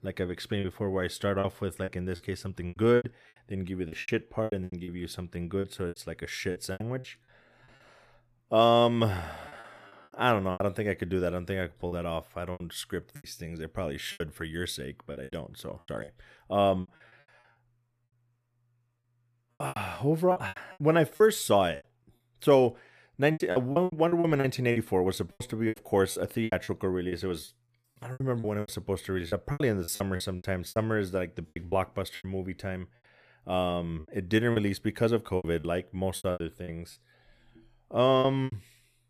like I've explained before, where I start off with like in this case something good, then give you the shit part, and then give you something good, so it's like a shit sandwich. Um, I don't know. I don't think I could do that. I don't think I could pull that off. I don't script these things. I probably should for your sake, but I don't. So sorry. Um. Uh, overall, when I first saw it, so. 19, Wonder Woman 1984 was supposed to be, of course, a theatrical release. It was... I don't remember when it was supposed to release. Probably in the summer sometime. Summer is like the big blockbuster movie time. Um, it didn't release because of COVID, like most other things. Um,